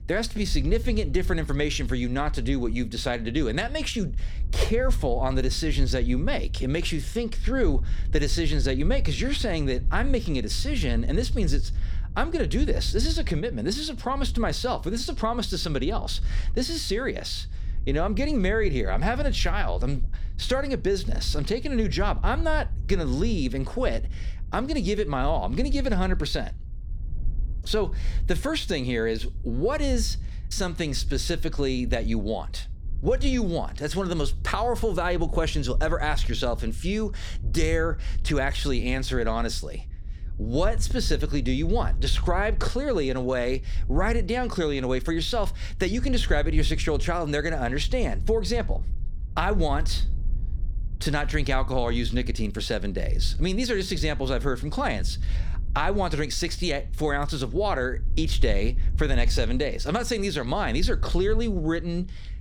there has to be significant different information for you not to do what you've decided to do and that makes you careful on the decisions that you make it makes you think through the decisions that you make because you're saying that i'm making a decision and this means it's i'm going to do this this is a commitment this is a promise to myself or this is a promise to somebody else this is serious you know i'm getting married here i'm having a child i'm starting a business i'm taking a new job i'm not going to leave and quit i'm going to give it my all i'm going to give it 100% so the first thing here is what is something specifically that you want what do you want that's one of the most powerful valuable questions you'll ever ask yourself and few dare to actually answer it honestly what specifically do you want? Describe clearly in a way, write it down clearly in a way for yourself that you can describe it to your six year old child and they're going to understand. For example, I want to not drink alcohol or use nicotine for seven days. I mean, these are just examples I've heard from clients. I want to drink 64 ounces of water each day for the next seven days. I'm not saying these are mine, these are clearly written